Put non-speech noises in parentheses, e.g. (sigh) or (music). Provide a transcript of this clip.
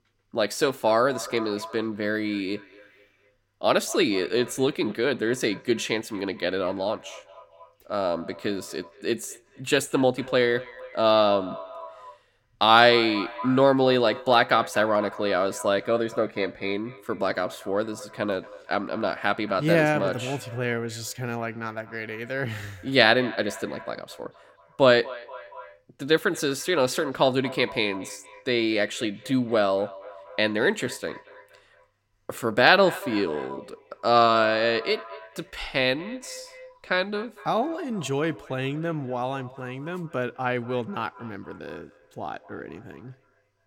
like so far this game has been very honestly it's looking good there's a good chance i'm going to get it on launch um because it it's just the multiplayer um I normally like Black Ops ironically, I was like, oh, there's no campaign for Black Ops 4. This is kinda I'm, I'm not happy about yeah, that as much. Yeah, The multiplayer was just kinda like not that great either. (laughs) yeah, I didn't I just didn't like Black Ops 4. But the difference is, you know, certain Call of Duty campaigns, they actually do well and they're interesting. For Battlefield, uh it depends kind of. I'll enjoy playing them while I'm playing them, but I will not remember the plot or anything.